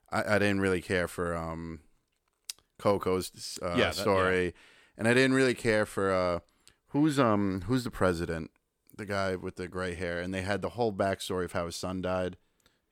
I, I didn't really care for um coco's uh, yeah, that, story yeah. and i didn't really care for uh, who's um who's the president the guy with the gray hair and they had the whole backstory of how his son died